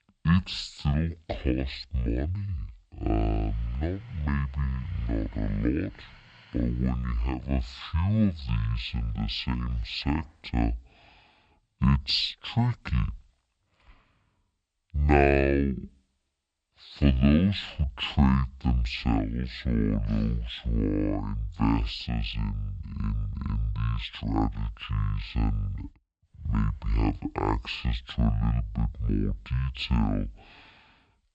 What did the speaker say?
it still cost money—not um, maybe not a lot—but when you have a few of these in the same sector, it's tricky. Now, for those who trade themselves or those who are investors in in in these strategies and maybe have access to a little bit more detail,